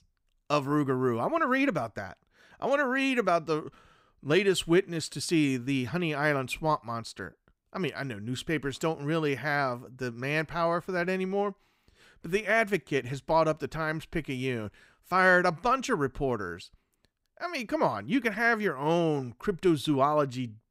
of rugaroo i want to read about that i want to read about the latest witness to see the honey island swamp monster i mean i know newspapers don't really have the manpower for that anymore but the advocate has bought up the times picayune fired a bunch of reporters i mean come on you can have your own cryptozoology